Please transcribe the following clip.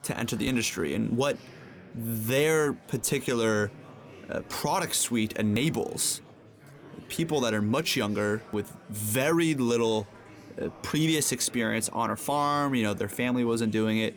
to enter the industry. And what their particular uh, product suite enables people that are much younger with very little uh, previous experience on a farm—you know, their family wasn't doing